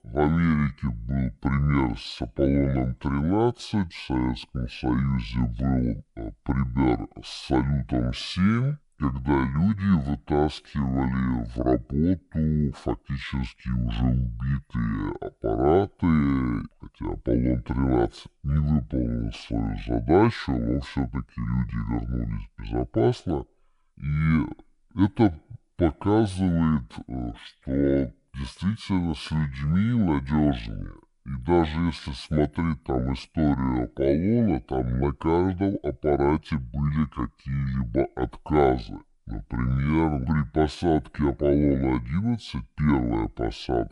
В Америке был пример с Аполлоном-13, в Советском Союзе был пример с Салютом-7, когда люди вытаскивали в работу фактически уже убитые аппараты. Хотя Аполлон-13 не выполнил свою задачу, но все-таки люди вернулись безопасно. И это показывает, что действительно с людьми надежнее. И даже если смотреть там историю Аполлона, там на каждом аппарате были какие-либо отказы. Например, при посадке Аполлона 11, первая